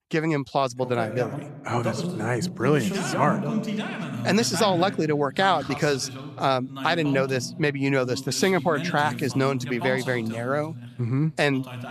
giving him plausible deniability oh that's nice brilliant smart and this is all likely to work out because. Um, I didn't know this. Maybe you know this. The Singapore track is known to be very, very narrow. Mm-hmm. And